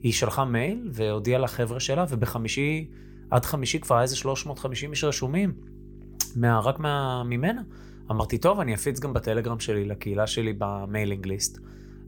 היא שלחה מייל והודיעה לחבר'ה שלה ובחמישי עד חמישי כבר היה איזה 350 איש רשומים רק מה, ממנה. אמרתי טוב אני אפיץ גם בטלגרם שלי לקהילה שלי במיילינג ליסט.